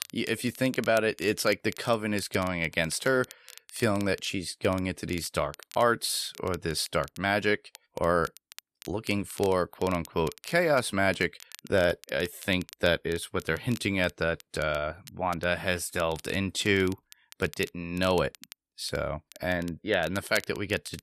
If you think about it, it's like the coven is going against her, feeling that she's going into these dark arts or this dark magic are looking for quote unquote chaos magic that i think that is what they're hinting at that uh, wanda has delved into but didn't know it so and yeah and the fact that we get to